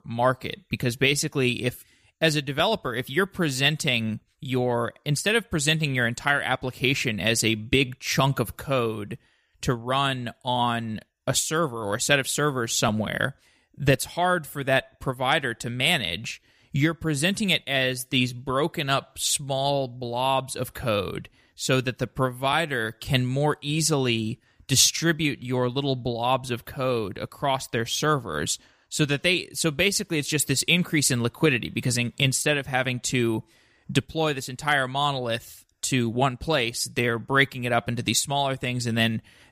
market because basically if as a developer if you're presenting your instead of presenting your entire application as a big chunk of code to run on a server or a set of servers somewhere that's hard for that provider to manage you're presenting it as these broken up small blobs of code so that the provider can more easily distribute your little blobs of code across their servers so that they so basically it's just this increase in liquidity because in, instead of having to deploy this entire monolith to one place they're breaking it up into these smaller things and then